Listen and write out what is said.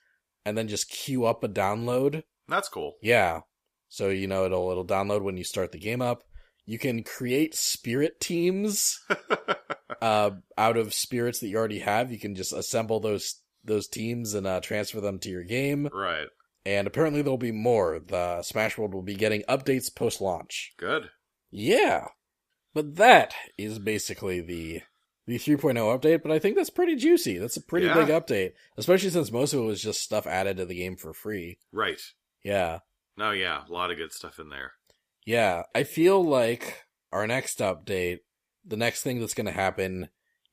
and then just queue up a download. That's cool. Yeah. So you know it'll it'll download when you start the game up. You can create spirit teams uh, out of spirits that you already have. You can just assemble those those teams and uh, transfer them to your game. Right. And apparently there'll be more. The Smash World will be getting updates post launch. Good. Yeah. But that is basically the the 3.0 update. But I think that's pretty juicy. That's a pretty yeah. big update, especially since most of it was just stuff added to the game for free. Right. Yeah. No. Oh, yeah. A lot of good stuff in there. Yeah, I feel like our next update, the next thing that's going to happen